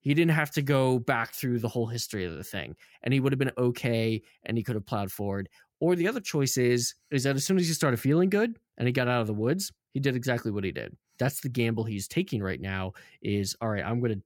He didn't have to go back through the whole history of the thing and he would have been okay and he could have plowed forward. Or the other choice is is that as soon as he started feeling good and he got out of the woods, he did exactly what he did. That's the gamble he's taking right now is all right, I'm gonna